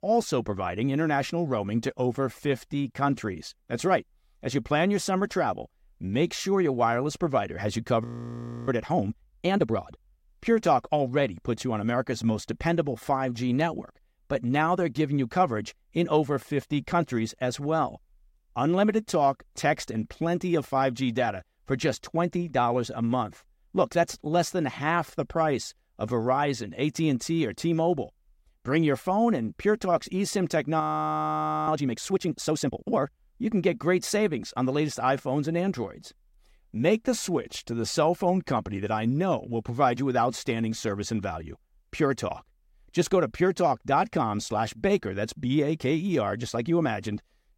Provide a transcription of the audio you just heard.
also providing international roaming to over 50 countries that's right as you plan your summer travel make sure your wireless provider has you covered at home and abroad PureTalk already puts you on America's most dependable 5G network, but now they're giving you coverage in over 50 countries as well. Unlimited talk, text, and plenty of 5G data for just $20 a month. Look, that's less than half the price of Verizon, AT&T, or T-Mobile. Bring your phone and PureTalk's eSIM technology makes switching so simple. Or, you can get great savings on the latest iPhones and Androids. Make the switch to the cell phone company that I know will provide you with outstanding service and value. Pure Talk. Just go to PureTalk.com/Baker. That's B-A-K-E-R, just like you imagined.